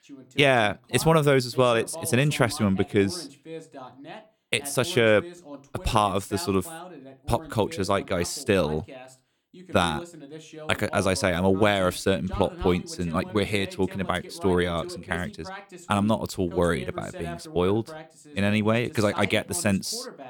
Yeah, it's one of those as well. It's it's an interesting one because it's such a a part of the sort of pop culture guys still that like as I say, I'm aware of certain plot points and like we're here talking about story arcs and characters, and I'm not at all worried about it being spoiled in any way. Because like, I get the sense